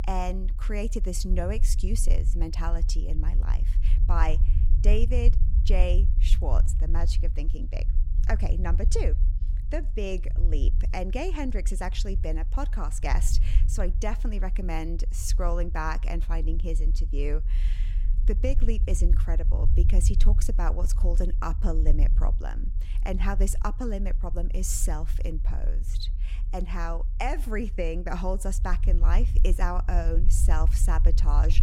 and created this no excuses mentality in my life by David J. Schwartz. The magic of thinking big. Okay, number two, The Big Leap. And Gay Hendricks has actually been a podcast guest. So I definitely recommend scrolling back and finding his interview. The big leap is incredible because he talks about what's called an upper limit problem and how this upper limit problem is self imposed and how everything that holds us back in life is our own self sabotage.